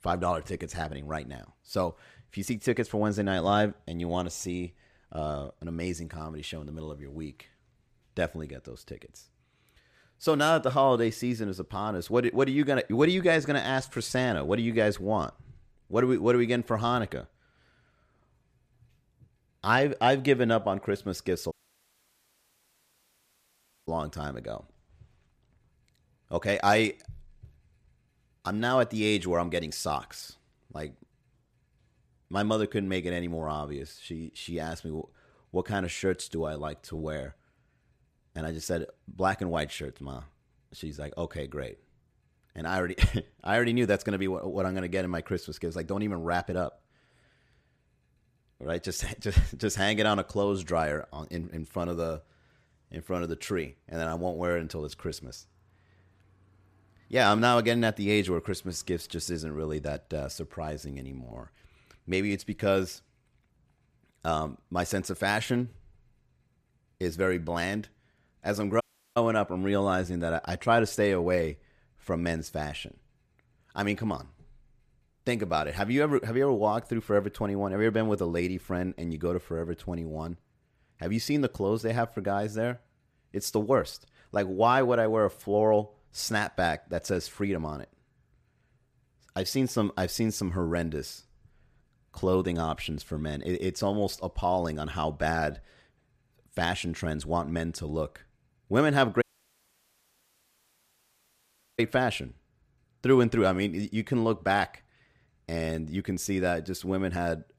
five dollar tickets happening right now. So if you see tickets for Wednesday Night Live and you want to see uh, an amazing comedy show in the middle of your week, definitely get those tickets. So now that the holiday season is upon us, what, what, are, you gonna, what are you guys going to ask for Santa? What do you guys want? What are we, what are we getting for Hanukkah? I've, I've given up on Christmas gifts a long time ago. Okay, I, I'm now at the age where I'm getting socks. Like, my mother couldn't make it any more obvious. She, she asked me, what, what kind of shirts do I like to wear? And I just said, Black and white shirts, ma. She's like, Okay, great. And I already, I already knew that's going to be what, what I'm going to get in my Christmas gifts. Like don't even wrap it up. right? Just Just, just hang it on a clothes dryer on, in, in, front of the, in front of the tree, and then I won't wear it until it's Christmas. Yeah, I'm now getting at the age where Christmas gifts just isn't really that uh, surprising anymore. Maybe it's because um, my sense of fashion is very bland. As I'm growing up, I'm realizing that I, I try to stay away from men's fashion i mean come on think about it have you ever, have you ever walked through forever 21 have you ever been with a lady friend and you go to forever 21 have you seen the clothes they have for guys there it's the worst like why would i wear a floral snapback that says freedom on it i've seen some i've seen some horrendous clothing options for men it, it's almost appalling on how bad fashion trends want men to look women have great fashion through and through. I mean, you can look back and you can see that just women had